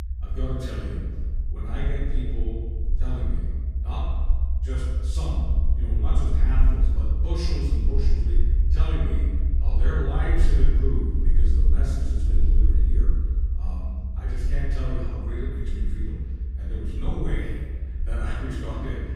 I've got to tell you, when I get people telling me—not just some, you know—not just handfuls, but bushels and bushels—be telling me how their lives have improved because of the message that's been delivered here. Um, I just can't tell you how great it makes me feel. And there was no way that I was going to